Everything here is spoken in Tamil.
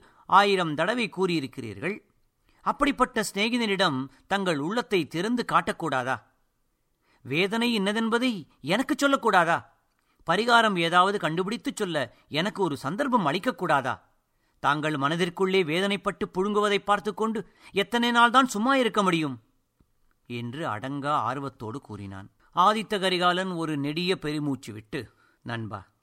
ஆயிரம் தடவை கூறியிருக்கிறீர்கள் அப்படிப்பட்ட சிநேகிதனிடம் தங்கள் உள்ளத்தை திறந்து காட்டக்கூடாதா வேதனை இன்னதென்பதை எனக்கு சொல்லக்கூடாதா பரிகாரம் ஏதாவது கண்டுபிடித்து சொல்ல எனக்கு ஒரு சந்தர்ப்பம் அளிக்கக்கூடாதா தாங்கள் மனதிற்குள்ளே வேதனைப்பட்டு புழுங்குவதை பார்த்துக்கொண்டு எத்தனை நாள்தான் சும்மா இருக்க முடியும் என்று அடங்க ஆர்வத்தோடு கூறினான் ஆதித்த கரிகாலன் ஒரு நெடிய பெருமூச்சு விட்டு நண்பா